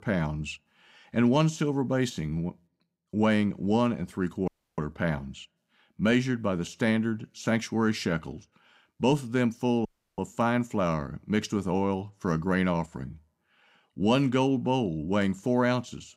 pounds, and one silver basin, weighing one and three quarter pounds, measured by the standard sanctuary shekels, both of them full of fine flour mixed with oil for a grain offering. One gold bowl, weighing four ounces,